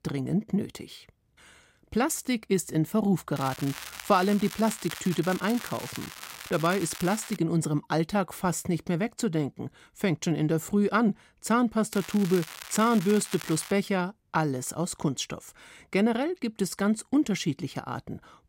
dringend nötig. Plastik ist in Verruf geraten, vor allem die Plastiktüte beim Einkaufen. Dabei ist Plastik in unserem Alltag fast nicht mehr wegzudenken. Fängt schon in der Früh an. Zahnpastatube, Zahnbürste plus Becher, alles aus Kunststoff. Generell gibt es ganz unterschiedliche Arten: